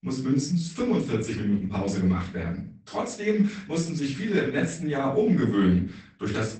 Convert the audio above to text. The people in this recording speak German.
muss mindestens 45 Minuten Pause gemacht werden. Trotzdem mussten sich viele im letzten Jahr umgewöhnen. Durch das